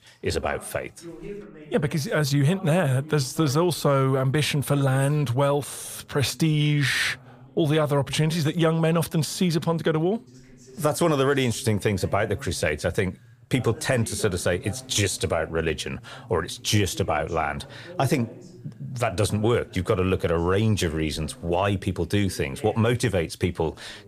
is about faith. Yeah, because as you hint there, there's, there's also ambition for land, wealth, prestige, all the other opportunities that young men often seize upon to go to war. That's one of the really interesting things about the Crusades. I think people tend to sort of say it's just about religion or it's just about land. I think that doesn't work. You've got to look at a range of reasons why people do things, what motivates people